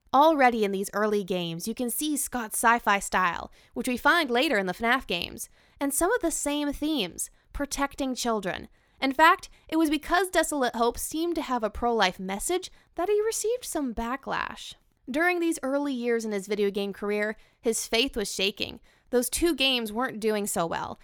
Already in these early games, you can see Scott's sci fi style, which we find later in the FNAF games, and some of the same themes protecting children. In fact, it was because Desolate Hope seemed to have a pro life message that he received some backlash. During these early years in his video game career, his faith was shaking those two games weren't doing so well